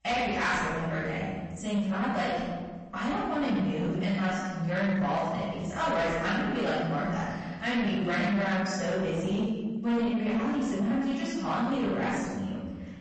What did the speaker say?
every aspect of our day, saying, God, like I don't want to move unless you're involved in it because otherwise I'm going to be like Martha. I'm going to be running around so busy when in reality, sometimes you're just calling me to rest in you.